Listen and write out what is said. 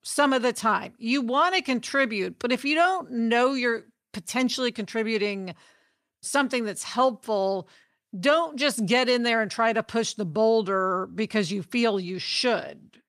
some of the time. You want to contribute, but if you don't know you're potentially contributing something that's helpful. Don't just get in there and try to push the boulder because you feel you should.